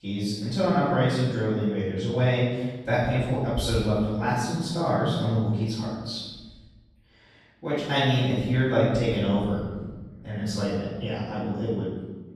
until an uprising drove the invaders away. That painful episode left lasting scars on the Wookiees' hearts. Which, I mean, if you're like taken over and enslavement. Yeah, I w- it would